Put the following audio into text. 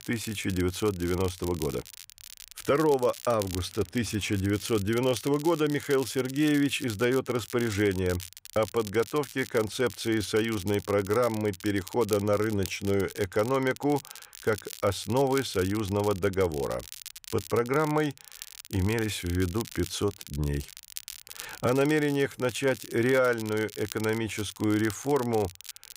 года. 2 августа 1990 года Михаил Сергеевич издает распоряжение о подготовке концепции союзной программы перехода на рыночную экономику как основы союзного договора. Под программой имелись в виду 500 дней. О намерениях начать реальную экономическую реформу